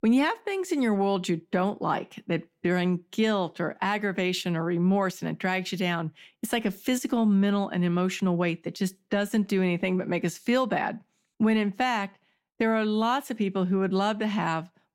When you have things in your world you don't like, that bring are in guilt or aggravation or remorse and it drags you down, it's like a physical, mental, and emotional weight that just doesn't do anything but make us feel bad. When in fact, there are lots of people who would love to have